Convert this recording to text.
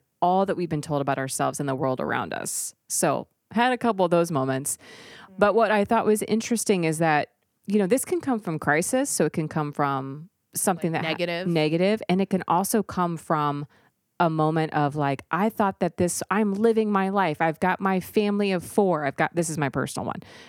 all that we've been told about ourselves and the world around us. So had a couple of those moments. But what I thought was interesting is that you know this can come from crisis so it can come from something like that negative. Ha- negative and it can also come from a moment of like I thought that this I'm living my life I've got my family of 4 I've got this is my personal one